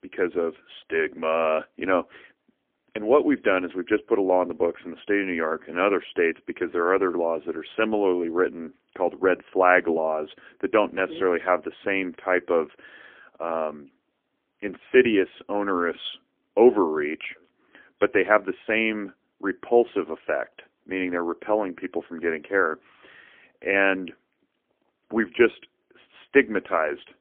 because of stigma, you know. And what we've done is we've just put a law in the books in the state of New York and other states because there are other laws that are similarly written called red flag laws that don't necessarily mm-hmm. have the same type of um, insidious, onerous overreach, but they have the same repulsive effect, meaning they're repelling people from getting care. And We've just stigmatized